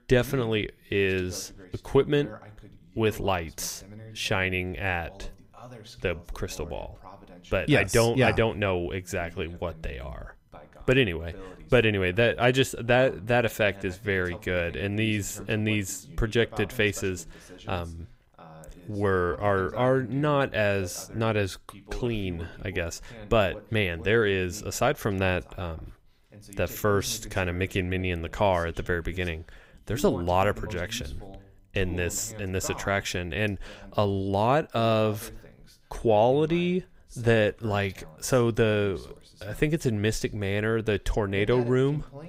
definitely is equipment with lights shining at the crystal ball, but yes, I don't yeah. I don't know exactly what they are. But anyway. But anyway, that I just that that effect is very good. And these and these projected faces um, were are, are not as not as clean, I guess. But man, there is aside from that um, the first kind of Mickey and Minnie in the car at the very beginning, there's a lot of projection in this in this attraction and a lot of quality that like so the I think it's in Mystic Manor, the tornado room